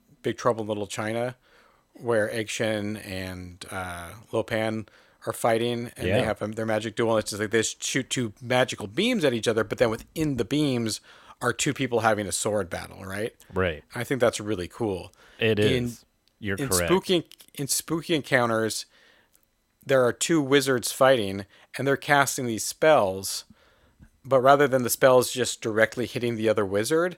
Big Trouble in Little China where Egg Shen and uh, Lopan are fighting and yeah. they have their magic duel. And it's just like they just shoot two magical beams at each other, but then within the beams are two people having a sword battle, right? Right. I think that's really cool. It is. In, You're in correct. Spooky, in Spooky Encounters, there are two wizards fighting and they're casting these spells. But rather than the spells just directly hitting the other wizard,